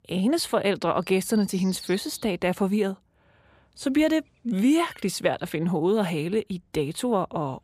enes forældre og gæsterne til hendes fødselsdag, der er forvirret. Så bliver det virkelig svært at finde hovedet og hale i datoer og